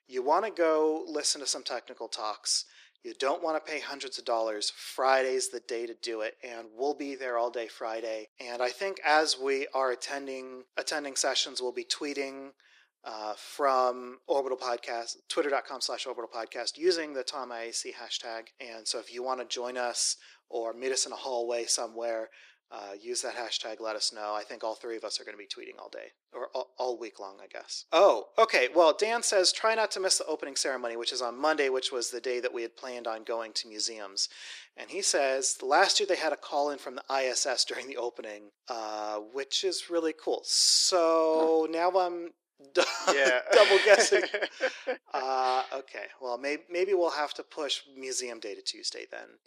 you want to go listen to some technical talks. You don't want to pay hundreds of dollars. Friday's the day to do it, and we'll be there all day Friday. And I think as we are attending attending sessions, we'll be tweeting uh, from orbital podcast, twitter.com slash orbital podcast using the Tom IAC hashtag. And so if you want to join us or meet us in a hallway somewhere, uh, use that hashtag, let us know. I think all three of us are going to be tweeting all day or all, all week long, I guess. Oh, okay. Well, Dan says try not to miss the opening ceremony, which is on Monday, which was the day that we had planned on going to museums. And he says last year they had a call in from the ISS during the opening, uh, which is really cool. So hmm. now I'm. yeah, double guessing. Uh, okay. Well, maybe maybe we'll have to push museum day to Tuesday then.